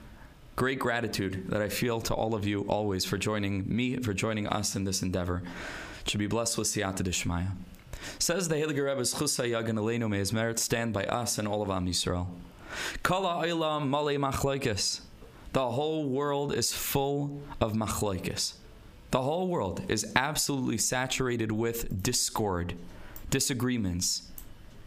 great gratitude that I feel to all of you, always for joining me, for joining us in this endeavor, to be blessed with Siyat deShmaya. Says the Hillel Rebbe's stand by us and all of Kala The whole world is full of Machlokes. The whole world is absolutely saturated with discord, disagreements.